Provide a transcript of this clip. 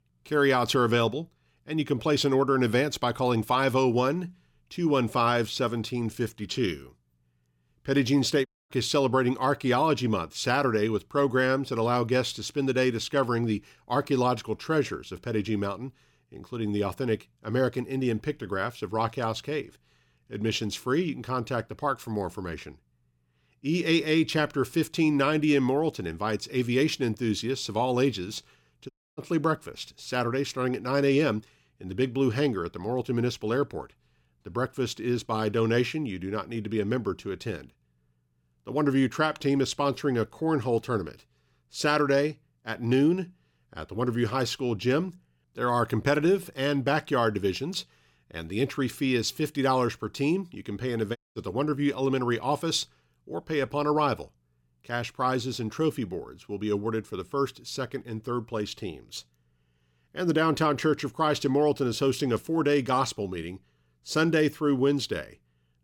Carryouts are available, and you can place an order in advance by calling 501-215-1752. Pettijean State Park is celebrating Archaeology Month Saturday with programs that allow guests to spend the day discovering the archaeological treasures of Pettijean Mountain. Including the authentic American Indian pictographs of Rock House Cave, admissions free. You can contact the park for more information. EAA Chapter 1590 in Morrilton invites aviation enthusiasts of all ages to monthly breakfast Saturday, starting at 9 a.m. in the Big Blue Hangar at the Morrilton Municipal Airport. The breakfast is by donation. You do not need to be a member to attend. The Wonderview Trap Team is sponsoring a cornhole tournament Saturday at noon at the Wonderview High School Gym. There are competitive and backyard divisions and the entry fee is $50 per team. You can pay in advance at the Wonderview Elementary office or pay upon arrival. Cash prizes and trophy boards will be awarded for the 1st, 2nd and 3rd place teams. And the Downtown Church of Christ in Moralton is hosting a 4-day gospel meeting, Sunday through Wednesday.